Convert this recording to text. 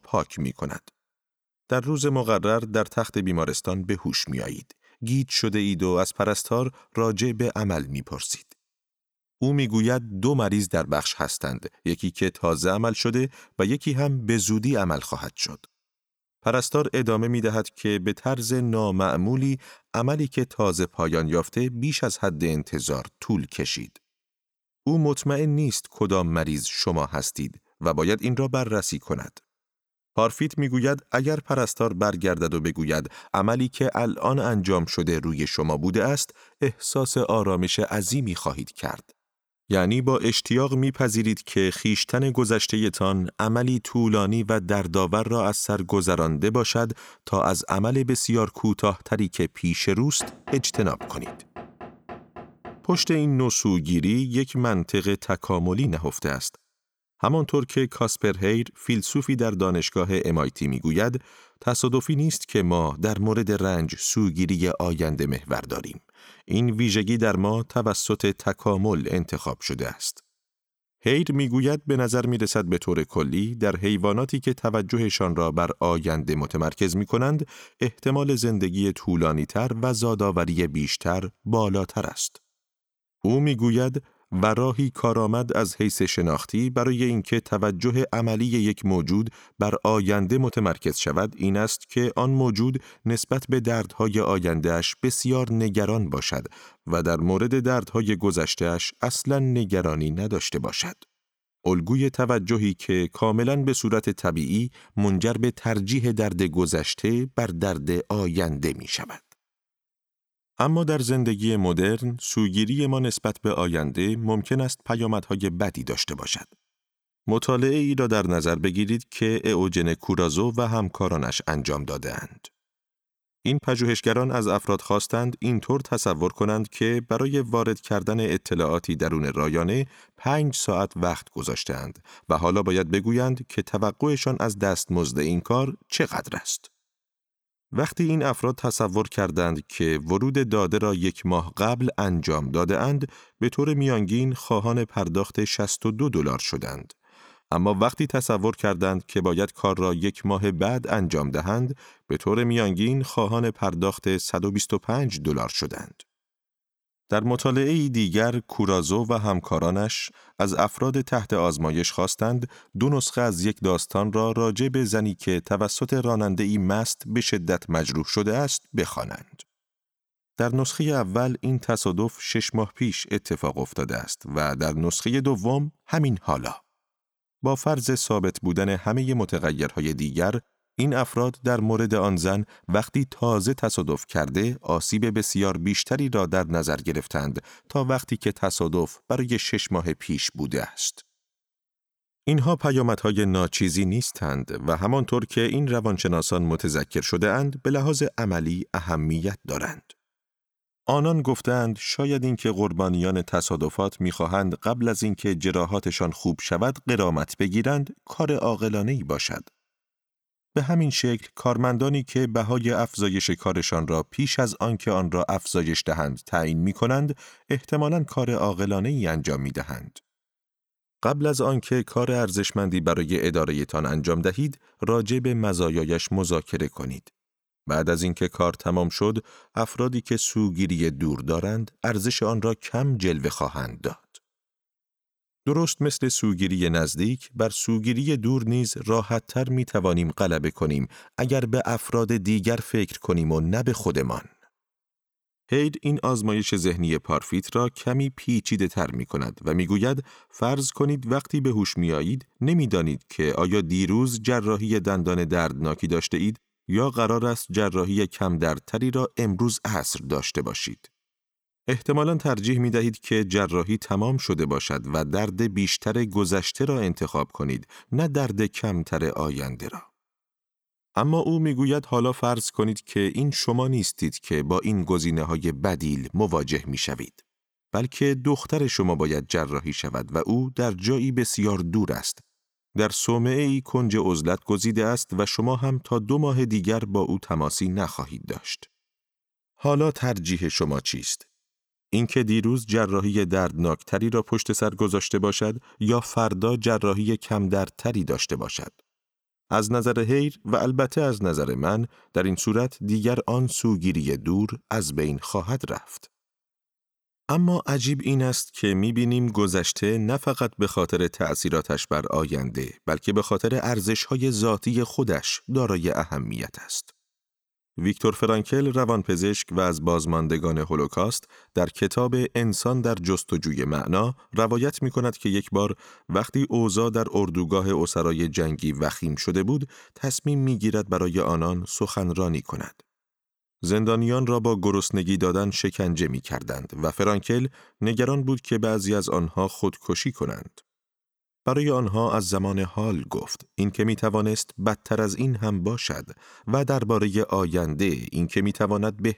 پاک می کند. در روز مقرر در تخت بیمارستان به هوش می گیج گیت شده اید و از پرستار راجع به عمل می پرسید. او می گوید دو مریض در بخش هستند. یکی که تازه عمل شده و یکی هم به زودی عمل خواهد شد. پرستار ادامه می دهد که به طرز نامعمولی عملی که تازه پایان یافته بیش از حد انتظار طول کشید. او مطمئن نیست کدام مریض شما هستید و باید این را بررسی کند. پارفیت میگوید اگر پرستار برگردد و بگوید عملی که الان انجام شده روی شما بوده است احساس آرامش عظیمی خواهید کرد یعنی با اشتیاق میپذیرید که خیشتن گذشتهتان عملی طولانی و دردآور را از سر گذرانده باشد تا از عمل بسیار کوتاه که پیش روست اجتناب کنید. پشت این نسوگیری یک منطق تکاملی نهفته است. همانطور که کاسپر هیر فیلسوفی در دانشگاه امایتی می گوید تصادفی نیست که ما در مورد رنج سوگیری آینده محور داریم. این ویژگی در ما توسط تکامل انتخاب شده است. هیر میگوید به نظر می رسد به طور کلی در حیواناتی که توجهشان را بر آینده متمرکز می کنند احتمال زندگی طولانی تر و زادآوری بیشتر بالاتر است. او میگوید و راهی کارآمد از حیث شناختی برای اینکه توجه عملی یک موجود بر آینده متمرکز شود این است که آن موجود نسبت به دردهای آیندهاش بسیار نگران باشد و در مورد دردهای گذشتهاش اصلا نگرانی نداشته باشد الگوی توجهی که کاملا به صورت طبیعی منجر به ترجیح درد گذشته بر درد آینده می شود. اما در زندگی مدرن، سوگیری ما نسبت به آینده ممکن است پیامدهای بدی داشته باشد. مطالعه ای را در نظر بگیرید که اوجن کورازو و همکارانش انجام داده اند. این پژوهشگران از افراد خواستند این طور تصور کنند که برای وارد کردن اطلاعاتی درون رایانه پنج ساعت وقت گذاشتند و حالا باید بگویند که توقعشان از دست مزد این کار چقدر است. وقتی این افراد تصور کردند که ورود داده را یک ماه قبل انجام داده اند، به طور میانگین خواهان پرداخت 62 دلار شدند. اما وقتی تصور کردند که باید کار را یک ماه بعد انجام دهند، به طور میانگین خواهان پرداخت 125 دلار شدند. در مطالعه دیگر کورازو و همکارانش از افراد تحت آزمایش خواستند دو نسخه از یک داستان را راجع به زنی که توسط راننده ای مست به شدت مجروح شده است بخوانند. در نسخه اول این تصادف شش ماه پیش اتفاق افتاده است و در نسخه دوم همین حالا. با فرض ثابت بودن همه متغیرهای دیگر این افراد در مورد آن زن وقتی تازه تصادف کرده آسیب بسیار بیشتری را در نظر گرفتند تا وقتی که تصادف برای شش ماه پیش بوده است. اینها پیامدهای ناچیزی نیستند و همانطور که این روانشناسان متذکر شده اند به لحاظ عملی اهمیت دارند. آنان گفتند شاید اینکه قربانیان تصادفات میخواهند قبل از اینکه جراحاتشان خوب شود قرامت بگیرند کار عاقلانه باشد. به همین شکل کارمندانی که بهای های افزایش کارشان را پیش از آنکه آن را افزایش دهند تعیین می کنند احتمالا کار عاقلانه ای انجام می دهند. قبل از آنکه کار ارزشمندی برای ادارهتان انجام دهید راجع به مزایایش مذاکره کنید. بعد از اینکه کار تمام شد افرادی که سوگیری دور دارند ارزش آن را کم جلوه خواهند داد. درست مثل سوگیری نزدیک بر سوگیری دور نیز راحت تر می توانیم غلبه کنیم اگر به افراد دیگر فکر کنیم و نه به خودمان هید این آزمایش ذهنی پارفیت را کمی پیچیده تر می کند و می گوید فرض کنید وقتی به هوش می آیید نمی دانید که آیا دیروز جراحی دندان دردناکی داشته اید یا قرار است جراحی کم دردتری را امروز عصر داشته باشید. احتمالا ترجیح می دهید که جراحی تمام شده باشد و درد بیشتر گذشته را انتخاب کنید، نه درد کمتر آینده را. اما او میگوید حالا فرض کنید که این شما نیستید که با این گزینه های بدیل مواجه می شوید. بلکه دختر شما باید جراحی شود و او در جایی بسیار دور است. در سومه ای کنج ازلت گزیده است و شما هم تا دو ماه دیگر با او تماسی نخواهید داشت. حالا ترجیح شما چیست؟ اینکه دیروز جراحی دردناکتری را پشت سر گذاشته باشد یا فردا جراحی کم داشته باشد. از نظر هیر و البته از نظر من در این صورت دیگر آن سوگیری دور از بین خواهد رفت. اما عجیب این است که می بینیم گذشته نه فقط به خاطر تأثیراتش بر آینده بلکه به خاطر ارزش های ذاتی خودش دارای اهمیت است. ویکتور فرانکل روانپزشک و از بازماندگان هولوکاست در کتاب انسان در جستجوی معنا روایت می کند که یک بار وقتی اوزا در اردوگاه اسرای جنگی وخیم شده بود تصمیم می گیرد برای آنان سخنرانی کند. زندانیان را با گرسنگی دادن شکنجه می کردند و فرانکل نگران بود که بعضی از آنها خودکشی کنند. برای آنها از زمان حال گفت این که میتوانست بدتر از این هم باشد و درباره آینده این که میتواند